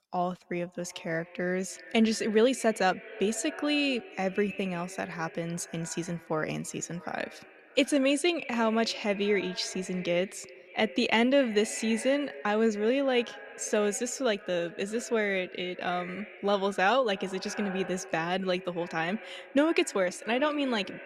all three of those characters, and just it really sets up basically everything else that happens in season four and season five. It's amazing how much heavier each season gets. At the end of this season, I was really like, "So is this like the is this where it, it um levels out? Like, is it just going to be this bad like the whole time?" No, it gets worse, and I don't mean like